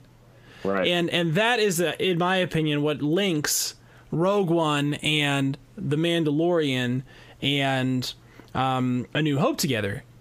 Right. And and that is, a, in my opinion, what links Rogue One and the Mandalorian and um, a New Hope together.